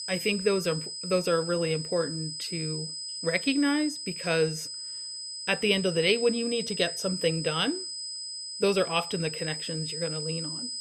i think those are those are really important to recognize because at the end of the day when you need to get something done those are often the connections you're going to lean on